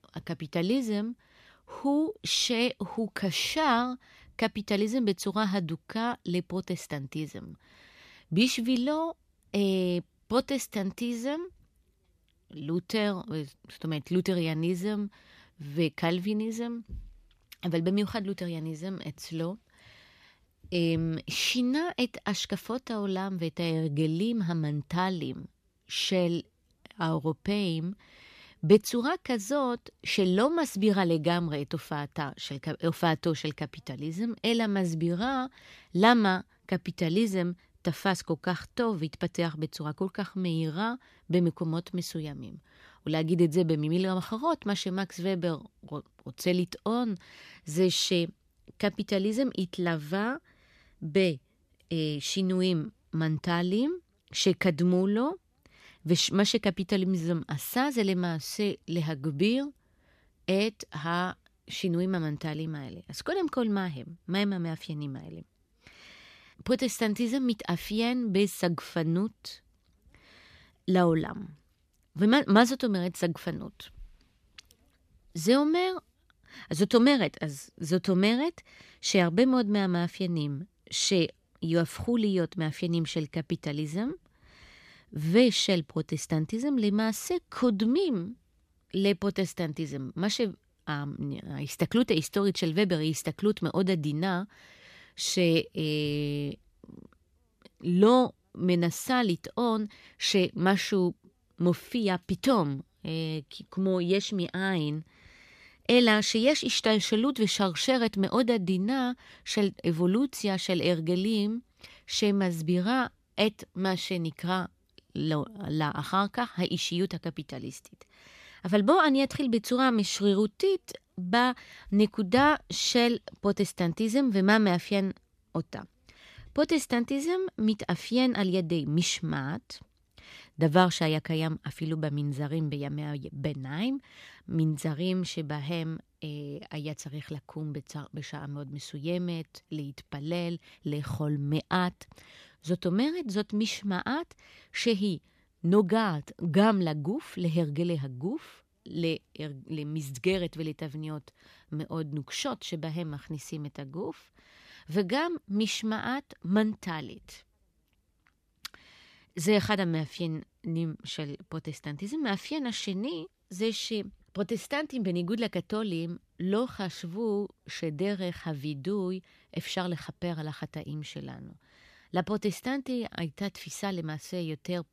הקפיטליזם הוא שהוא קשר קפיטליזם בצורה הדוקה לפרוטסטנטיזם. בשבילו פרוטסטנטיזם, לותר, זאת אומרת לותריאניזם וקלוויניזם, אבל במיוחד לותריאניזם אצלו, שינה את השקפות העולם ואת ההרגלים המנטליים של האירופאים. בצורה כזאת שלא מסבירה לגמרי את של, הופעתו של קפיטליזם, אלא מסבירה למה קפיטליזם תפס כל כך טוב והתפתח בצורה כל כך מהירה במקומות מסוימים. ולהגיד את זה במילים אחרות, מה שמקס ובר רוצה לטעון זה שקפיטליזם התלווה בשינויים מנטליים שקדמו לו. ומה שקפיטליזם עשה זה למעשה להגביר את השינויים המנטליים האלה. אז קודם כל, מה הם? מה הם המאפיינים האלה? פרוטסטנטיזם מתאפיין בסגפנות לעולם. ומה זאת אומרת סגפנות? זה אומר, אז זאת אומרת, אז זאת אומרת שהרבה מאוד מהמאפיינים שייהפכו להיות מאפיינים של קפיטליזם, ושל פרוטסטנטיזם למעשה קודמים לפרוטסטנטיזם. מה שההסתכלות ההיסטורית של ובר היא הסתכלות מאוד עדינה, שלא מנסה לטעון שמשהו מופיע פתאום, כמו יש מאין, אלא שיש השתעשעות ושרשרת מאוד עדינה של אבולוציה של הרגלים שמסבירה את מה שנקרא לא, לאחר כך האישיות הקפיטליסטית. אבל בואו אני אתחיל בצורה משרירותית בנקודה של פוטסטנטיזם ומה מאפיין אותה. פוטסטנטיזם מתאפיין על ידי משמעת, דבר שהיה קיים אפילו במנזרים בימי הביניים, מנזרים שבהם היה צריך לקום בשעה מאוד מסוימת, להתפלל לאכול מעט. זאת אומרת, זאת משמעת שהיא נוגעת גם לגוף, להרגלי הגוף, למסגרת ולתבניות מאוד נוקשות שבהן מכניסים את הגוף, וגם משמעת מנטלית. זה אחד המאפיינים של פרוטסטנטיזם. המאפיין השני זה שפרוטסטנטים, בניגוד לקתולים, לא חשבו שדרך הווידוי אפשר לכפר על החטאים שלנו. לפרוטסטנטי הייתה תפיסה למעשה יותר